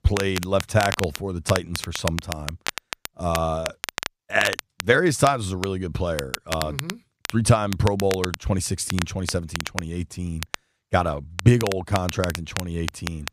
played left tackle for the Titans for some time. Uh, at various times, was a really good player. Uh, mm-hmm. Three time Pro Bowler 2016, 2017, 2018. Got a big old contract in